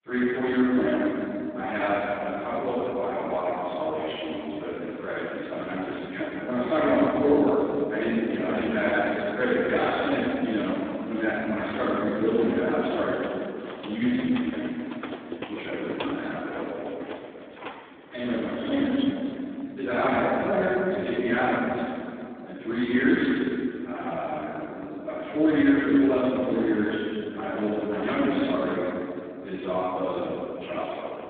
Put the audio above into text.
three to four year plan i have a couple of oh, i have a lot of consolidation loans but and credit and stuff i mean i'm just when i was talking about before where I didn't, you know, I didn't have access to credit. Yeah, I've since, you know, when, that, when I started rebuilding that, I've started using it again. Wish I wouldn't have done that, but oh well. Anyways, my point is, is that I have a plan to get me out of this. In three years, uh, or like four years, or a little less than four years, my old my youngest, sorry, is off of child support